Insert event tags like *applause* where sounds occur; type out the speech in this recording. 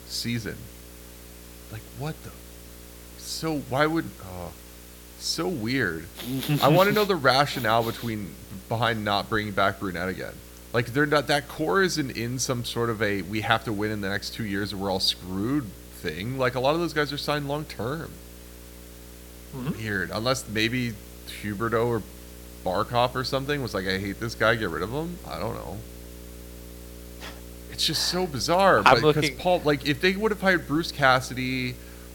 season. Like what the, so why wouldn't, oh, so weird. *laughs* I want to know the rationale between behind not bringing back Brunette again. Like they're not, that core isn't in some sort of a, we have to win in the next two years. or We're all screwed thing. Like a lot of those guys are signed long-term. Weird, mm-hmm. unless maybe Huberto or Barkoff or something was like, I hate this guy, get rid of him. I don't know. It's just so bizarre. Because looking... Paul, like if they would have hired Bruce Cassidy